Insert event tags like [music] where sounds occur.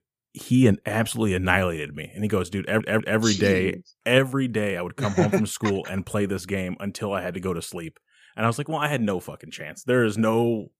he an absolutely annihilated me. And he goes, "Dude, every Jeez. day, every day, I would come home [laughs] from school and play this game until I had to go to sleep." And I was like, "Well, I had no fucking chance. There is no,